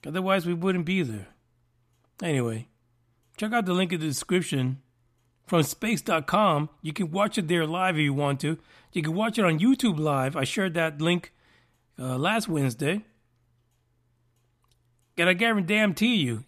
Otherwise, we wouldn't be there. Anyway, check out the link in the description. From space.com, you can watch it there live if you want to. You can watch it on YouTube live. I shared that link uh, last Wednesday. And I guarantee you,